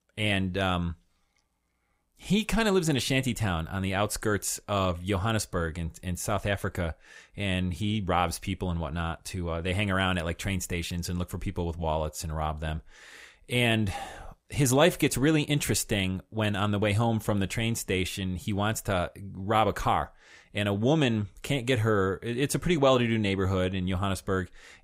and um, he kind of lives in a shanty town on the outskirts of Johannesburg in, in South Africa, and he robs people and whatnot. To uh, they hang around at like train stations and look for people with wallets and rob them, and. His life gets really interesting when, on the way home from the train station, he wants to rob a car. And a woman can't get her, it's a pretty well to do neighborhood in Johannesburg.